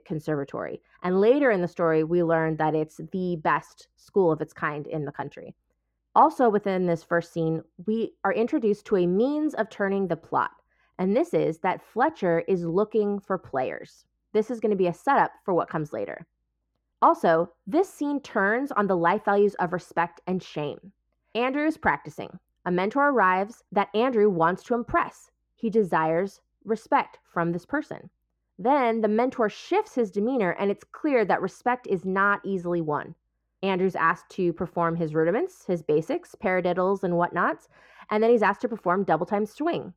Conservatory. And later in the story we learn that it's the best school of its kind in the country. Also within this first scene, we are introduced to a means of turning the plot. And this is that Fletcher is looking for players. This is going to be a setup for what comes later. Also, this scene turns on the life values of respect and shame. Andrew is practicing. A mentor arrives that Andrew wants to impress. He desires respect from this person. Then the mentor shifts his demeanor, and it's clear that respect is not easily won. Andrew's asked to perform his rudiments, his basics, paradiddles, and whatnots, and then he's asked to perform double time swing.